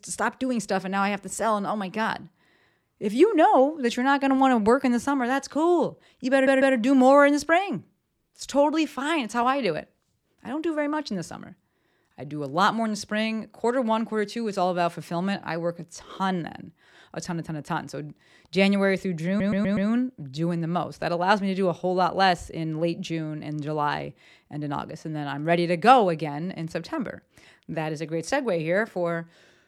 stopped doing stuff and now I have to sell. And oh my God. If you know that you're not going to want to work in the summer, that's cool. You better do more in the spring. It's totally fine. It's how I do it. I don't do very much in the summer. I do a lot more in the spring. Quarter one, quarter two is all about fulfillment. I work a ton then, a ton, a ton, a ton. So January through June, doing the most. That allows me to do a whole lot less in late June and July and in August. And then I'm ready to go again in September. That is a great segue here for,